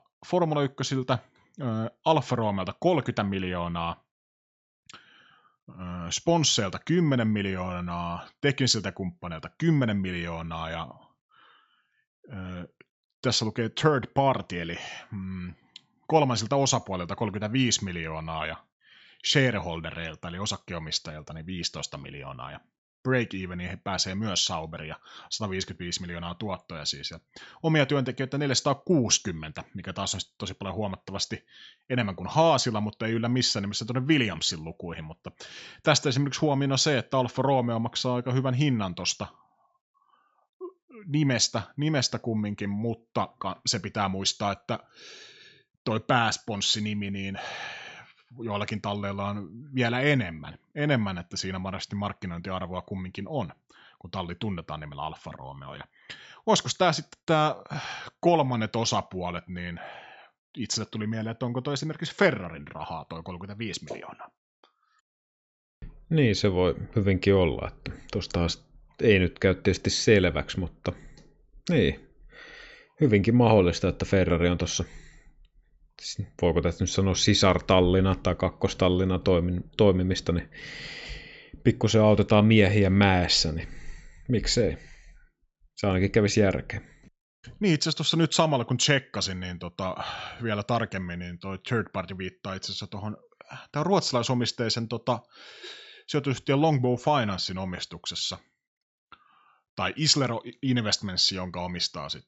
Formula 1 äh, Alfa Roomelta 30 miljoonaa, Sponsseilta 10 miljoonaa, teknisiltä kumppaneilta 10 miljoonaa ja äh, tässä lukee third party eli mm, kolmansilta osapuolilta 35 miljoonaa ja shareholderilta eli osakkeenomistajilta niin 15 miljoonaa. Ja break even, pääsee myös Sauberia, 155 miljoonaa tuottoja siis, ja omia työntekijöitä 460, mikä taas on tosi paljon huomattavasti enemmän kuin Haasilla, mutta ei yllä missään nimessä tuonne Williamsin lukuihin, mutta tästä esimerkiksi huomioon on se, että Alfa Romeo maksaa aika hyvän hinnan tuosta nimestä, nimestä, kumminkin, mutta se pitää muistaa, että toi pääsponssinimi, niin joillakin talleilla on vielä enemmän, enemmän että siinä varmasti markkinointiarvoa kumminkin on, kun talli tunnetaan nimellä niin Alfa Romeo. Ja tämä sitten tämä kolmannet osapuolet, niin itse asiassa tuli mieleen, että onko tuo esimerkiksi Ferrarin rahaa, tuo 35 miljoonaa. Niin, se voi hyvinkin olla, että tuosta ei nyt käy tietysti selväksi, mutta niin, hyvinkin mahdollista, että Ferrari on tuossa voiko tässä nyt sanoa sisartallina tai kakkostallina toimimista, niin pikkusen autetaan miehiä mäessä, niin miksei. Se ainakin kävisi järkeä. Niin, itse asiassa nyt samalla kun tsekkasin, niin tota, vielä tarkemmin, niin toi third party viittaa itse asiassa tuohon ruotsalaisomisteisen tota, sijoitusyhtiön Longbow Financein omistuksessa, tai Islero Investments, jonka omistaa